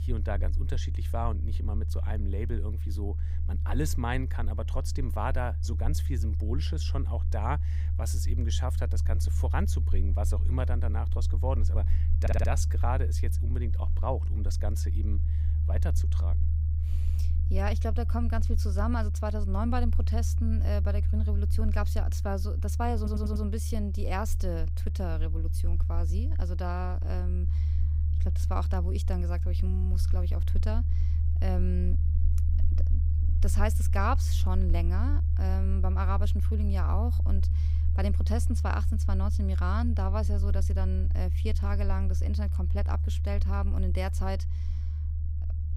und da ganz unterschiedlich war und nicht immer mit so einem Label irgendwie so man alles meinen kann, aber trotzdem war da so ganz viel Symbolisches schon auch da, was es eben geschafft hat, das Ganze voranzubringen, was auch immer dann danach daraus geworden ist. Aber das gerade es jetzt unbedingt auch braucht, um das Ganze eben weiterzutragen. Ja, ich glaube, da kommt ganz viel zusammen. Also 2009 bei den Protesten, äh, bei der Grünen Revolution, gab es ja, das war, so, das war ja so ein bisschen die erste Twitter-Revolution quasi. Also da, ähm, ich glaube, das war auch da, wo ich dann gesagt habe, ich muss, glaube ich, auf Twitter. Ähm, das heißt, es gab es schon länger, ähm, beim arabischen Frühling ja auch. Und bei den Protesten 2018, 2019 im Iran, da war es ja so, dass sie dann äh, vier Tage lang das Internet komplett abgestellt haben und in der Zeit